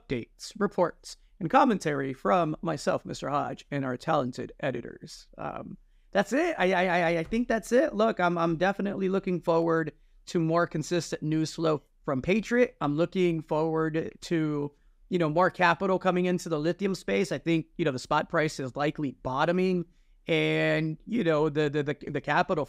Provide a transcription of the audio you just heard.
reports, and commentary from myself, Mr. Hodge, and our talented editors. Um, that's it. I I, I I think that's it. Look, I'm I'm definitely looking forward to more consistent news flow from patriot i'm looking forward to you know more capital coming into the lithium space i think you know the spot price is likely bottoming and you know the the, the the capital